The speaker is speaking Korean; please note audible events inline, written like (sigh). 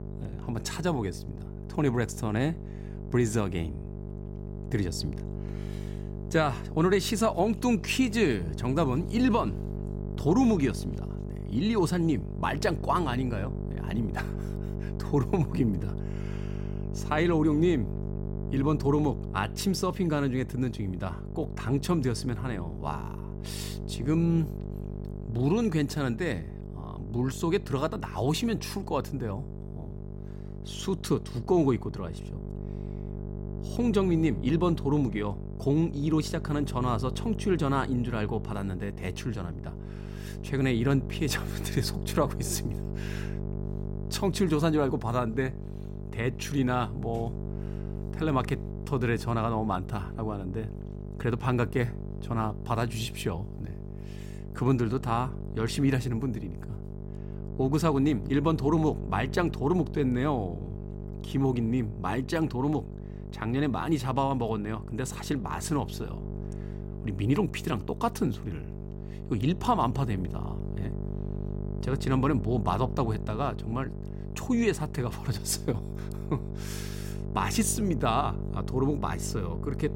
네, 한번 찾아보겠습니다. 토니 브렉스턴의 브리즈 어게인 a g 들으셨습니다. 자 오늘의 시사 엉뚱 퀴즈 정답은 1번 도루묵이었습니다. 네, 1, 2, 5, 4님 말짱 꽝 아닌가요? 예, 네, 아닙니다. 도로목입니다. 4일호 오 님. 1번 도로목 아침 서핑 가는 중에 듣는 중입니다. 꼭 당첨되었으면 하네요. 와. 지금 물은 괜찮은데 물속에 들어갔다 나오시면 추울 것 같은데요. 어, 수트 두꺼운 거 입고 들어가십시오. 홍정민 님. 1번 도로목이요. 02로 시작하는 전화 와서 청취를 전화 인줄 알고 받았는데 대출 전화입니다. 최근에 이런 피해자분들이 속출하고 있습니다. (laughs) 청취율조사인줄 알고 받았는데, 대출이나, 뭐, 텔레마케터들의 전화가 너무 많다라고 하는데, 그래도 반갑게 전화 받아주십시오. 네. 그분들도 다 열심히 일하시는 분들이니까. 오구사구님, 1번 도루묵 말짱 도루묵 됐네요. 김옥인님, 말짱 도루묵 작년에 많이 잡아와 먹었네요. 근데 사실 맛은 없어요. 우리 미니롱 피드랑 똑같은 소리를. 이거 일파 만파 됩니다. 예. 네? 제가 지난번에 뭐 맛없다고 했다가 정말 초유의 사태가 벌어졌어요. (laughs) 맛있습니다. 아, 도루묵 맛있어요. 그렇게